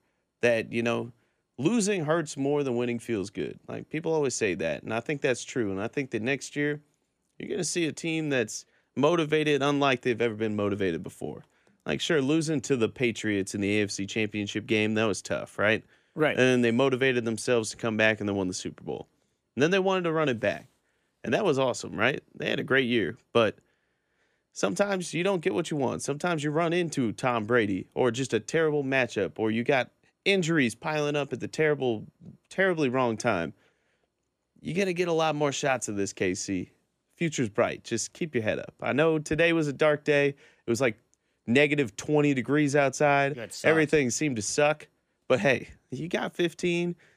that you know. Losing hurts more than winning feels good. Like people always say that, and I think that's true. And I think that next year, you're going to see a team that's motivated unlike they've ever been motivated before. Like, sure, losing to the Patriots in the AFC Championship game, that was tough, right? Right. And then they motivated themselves to come back and then won the Super Bowl. And then they wanted to run it back. And that was awesome, right? They had a great year. But sometimes you don't get what you want. Sometimes you run into Tom Brady or just a terrible matchup, or you got injuries piling up at the terrible, terribly wrong time. You're going to get a lot more shots of this KC. futures bright. Just keep your head up. I know today was a dark day. It was like negative 20 degrees outside. Everything seemed to suck, but Hey, you got 15.